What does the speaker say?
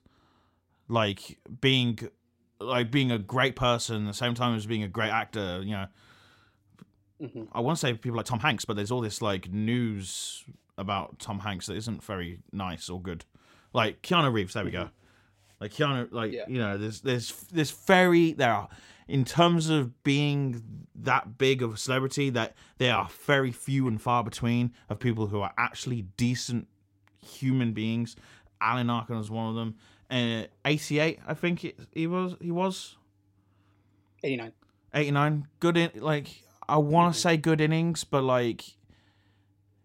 like being like being a great person at the same time as being a great actor you know mm-hmm. I want to say people like Tom Hanks but there's all this like news about Tom Hanks that isn't very nice or good like Keanu Reeves there mm-hmm. we go like Keanu, like, yeah. you know, there's, there's, there's very, there are, in terms of being that big of a celebrity that there are very few and far between of people who are actually decent human beings. Alan Arkin is one of them. AC8, uh, I think it, he was, he was. 89. 89. Good, in, like, I want to mm-hmm. say good innings, but like,